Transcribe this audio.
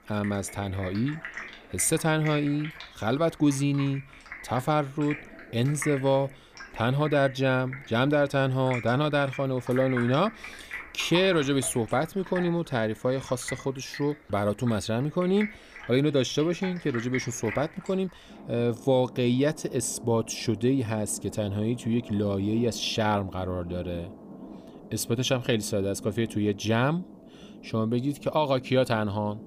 هم از تنهایی حس تنهایی خلوت گزینی تفرد انزوا تنها در جمع جمع در تنها تنها در خانه و فلان و اینا که راجع بهش صحبت میکنیم و تعریف های خاص خودش رو براتون مطرح میکنیم حالا اینو داشته باشین که راجع بهشون صحبت میکنیم واقعیت اثبات شده ای هست که تنهایی توی یک لایه ای از شرم قرار داره اثباتش هم خیلی ساده از کافیه توی جمع شما بگید که آقا کیا تنها